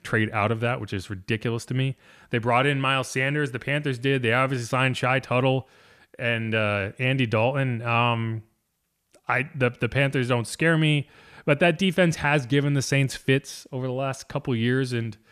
trade out of that which is ridiculous to me they brought in Miles Sanders the Panthers did they obviously signed Shy Tuttle and uh, Andy Dalton um, i the, the Panthers don't scare me but that defense has given the Saints fits over the last couple of years and